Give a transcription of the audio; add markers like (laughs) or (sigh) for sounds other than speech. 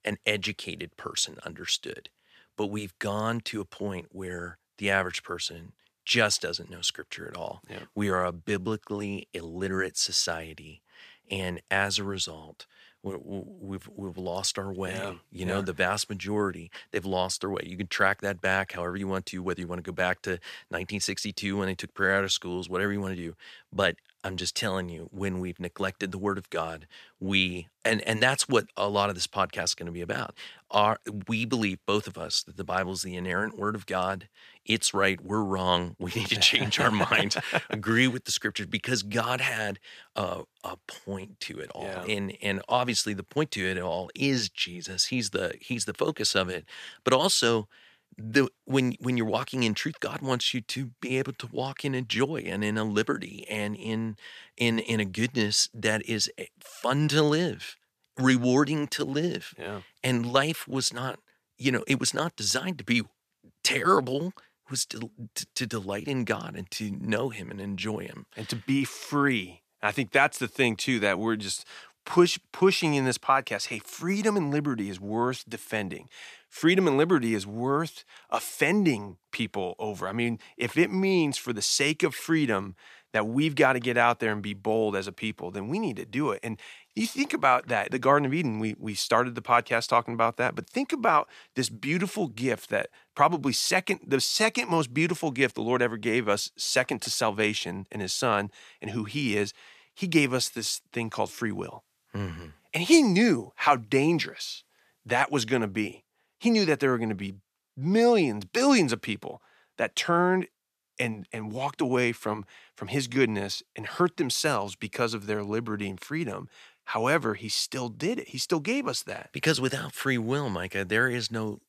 an educated person understood. But we've gone to a point where the average person just doesn't know scripture at all. Yeah. We are a biblically illiterate society, and as a result, we're, we've we've lost our way. Yeah. You yeah. know, the vast majority they've lost their way. You can track that back however you want to, whether you want to go back to 1962 when they took prayer out of schools, whatever you want to do, but. I'm just telling you when we've neglected the word of God we and and that's what a lot of this podcast is going to be about are we believe both of us that the bible is the inerrant word of God it's right we're wrong we need to change our minds (laughs) agree with the scripture because God had a a point to it all yeah. and and obviously the point to it all is Jesus he's the he's the focus of it but also the, when when you're walking in truth god wants you to be able to walk in a joy and in a liberty and in in in a goodness that is fun to live rewarding to live yeah. and life was not you know it was not designed to be terrible it was to, to, to delight in god and to know him and enjoy him and to be free i think that's the thing too that we're just Push pushing in this podcast, hey, freedom and liberty is worth defending. Freedom and liberty is worth offending people over. I mean, if it means for the sake of freedom that we've got to get out there and be bold as a people, then we need to do it. And you think about that, the Garden of Eden, we we started the podcast talking about that. But think about this beautiful gift that probably second, the second most beautiful gift the Lord ever gave us, second to salvation and his son, and who he is. He gave us this thing called free will. Mm-hmm. And he knew how dangerous that was going to be. He knew that there were going to be millions, billions of people that turned and, and walked away from, from his goodness and hurt themselves because of their liberty and freedom. However, he still did it. He still gave us that because without free will, Micah, there is no